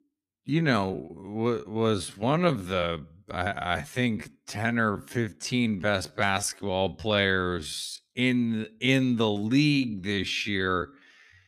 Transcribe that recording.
you know was one of the i think 10 or 15 best basketball players in in the league this year